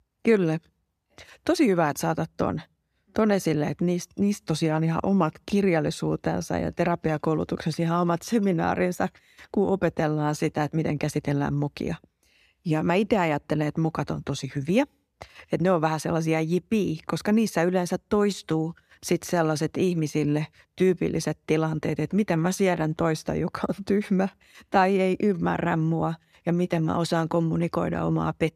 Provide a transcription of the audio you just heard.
Kyllä. Tosi hyvä, että saatat tuon tonesille, esille, että niistä niist tosiaan ihan omat kirjallisuutensa ja terapiakoulutuksessa ihan omat seminaarinsa, kun opetellaan sitä, että miten käsitellään mukia. Ja mä itse ajattelen, että mukat on tosi hyviä. Että ne on vähän sellaisia jipi, koska niissä yleensä toistuu sitten sellaiset ihmisille tyypilliset tilanteet, että miten mä siedän toista, joka on tyhmä tai ei ymmärrä mua ja miten mä osaan kommunikoida omaa